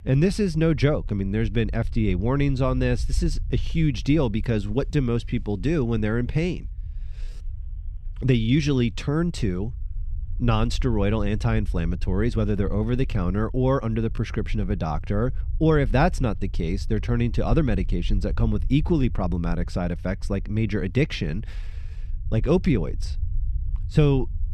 And this is no joke. I mean, there's been FDA warnings on this. This is a huge deal because what do most people do when they're in pain? They usually turn to non steroidal anti inflammatories, whether they're over the counter or under the prescription of a doctor. Or if that's not the case, they're turning to other medications that come with equally problematic side effects like major addiction, like opioids. So,